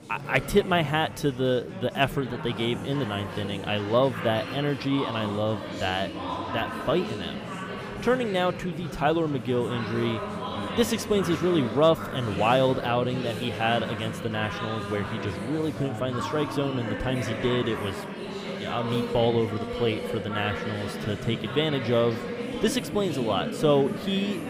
I, I tip my hat to the the effort that they gave in the ninth inning. I love that energy and I love that that fight in them. Turning now to the Tyler McGill injury. This explains his really rough and wild outing that he had against the Nationals where he just really couldn't find the strike zone and the times he did it was you know, a meatball over the plate for the Nationals to take advantage of. This explains a lot. So, he